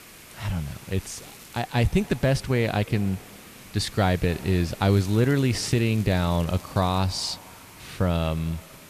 I don't know. It's I, I think the best way I can describe it is i was literally sitting down across from